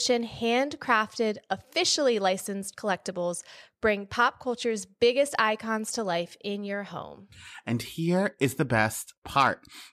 handcrafted, officially licensed collectibles. Bring pop culture's biggest icons to life in your home. And here is the best part